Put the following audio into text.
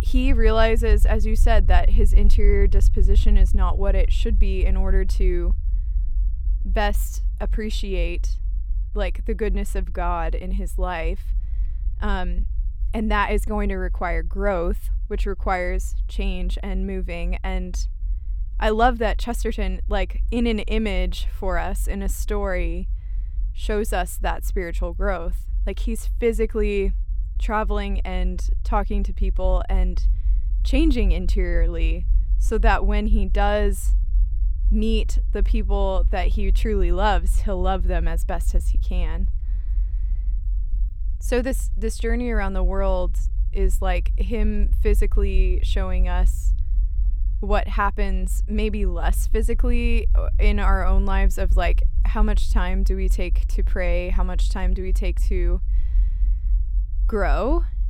he realizes as you said that his interior disposition is not what it should be in order to best appreciate like the goodness of god in his life um, and that is going to require growth which requires change and moving and i love that chesterton like in an image for us in a story shows us that spiritual growth like he's physically traveling and talking to people and changing interiorly so that when he does meet the people that he truly loves he'll love them as best as he can so this this journey around the world is like him physically showing us what happens maybe less physically in our own lives of like how much time do we take to pray? How much time do we take to grow?